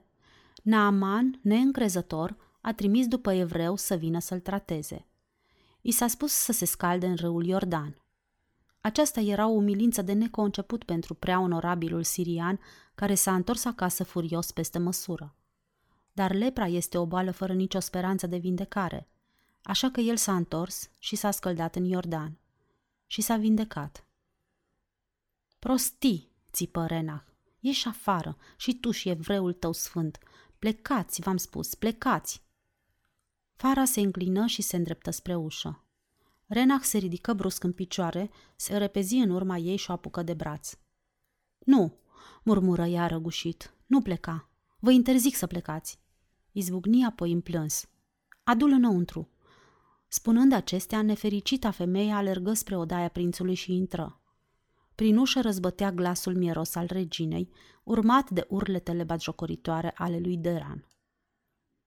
Naaman, neîncrezător, a trimis după evreu să vină să-l trateze. I s-a spus să se scalde în râul Iordan. Aceasta era o umilință de neconceput pentru prea onorabilul sirian care s-a întors acasă furios peste măsură. Dar lepra este o boală fără nicio speranță de vindecare, așa că el s-a întors și s-a scăldat în Iordan și s-a vindecat. – Prosti, țipă Renach, ieși afară și tu și evreul tău sfânt, plecați, v-am spus, plecați! Fara se înclină și se îndreptă spre ușă. Renach se ridică brusc în picioare, se repezi în urma ei și o apucă de braț. Nu!" murmură ea răgușit. Nu pleca! Vă interzic să plecați!" Izbucnii apoi în plâns. Adul înăuntru!" Spunând acestea, nefericita femeie alergă spre odaia prințului și intră. Prin ușă răzbătea glasul mieros al reginei, urmat de urletele bagiocoritoare ale lui Deran.